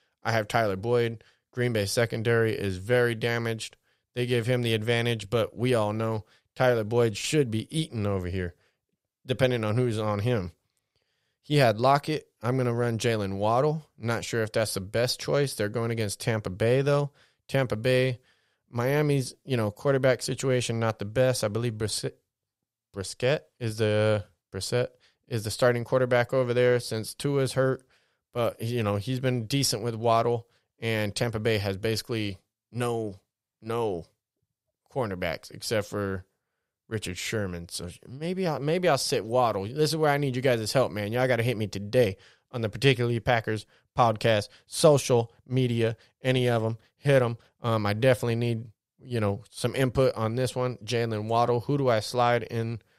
I have Tyler Boyd. Green Bay secondary is very damaged. They give him the advantage, but we all know Tyler Boyd should be eaten over here, depending on who's on him. He had Lockett. I'm going to run Jalen Waddle. Not sure if that's the best choice. They're going against Tampa Bay, though. Tampa Bay, Miami's you know quarterback situation not the best. I believe Brissette is the Brissette is the starting quarterback over there since two is hurt. But you know he's been decent with Waddle, and Tampa Bay has basically no no cornerbacks except for. Richard Sherman, so maybe I'll, maybe I'll sit Waddle. This is where I need you guys' help, man. Y'all got to hit me today on the particularly Packers podcast, social media, any of them. Hit them. Um, I definitely need you know some input on this one, Jalen Waddle. Who do I slide in